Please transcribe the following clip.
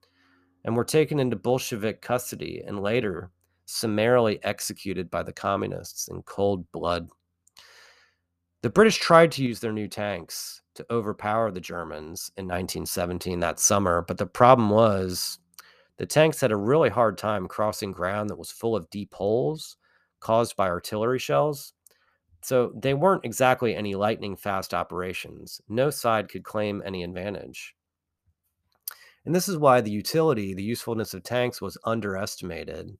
and were taken into Bolshevik custody and later. Summarily executed by the communists in cold blood. The British tried to use their new tanks to overpower the Germans in 1917 that summer, but the problem was the tanks had a really hard time crossing ground that was full of deep holes caused by artillery shells. So they weren't exactly any lightning fast operations. No side could claim any advantage. And this is why the utility, the usefulness of tanks was underestimated